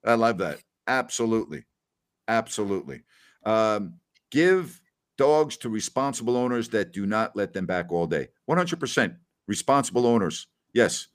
I love that. Absolutely. Absolutely. Um, give dogs to responsible owners that do not let them back all day. 100% responsible owners. Yes.